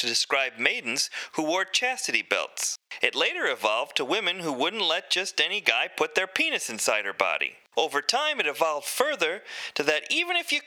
describe maidens who wore chastity belts. It later evolved to women who wouldn't let just any guy put their penis inside her body. Over time, it evolved further to that even if you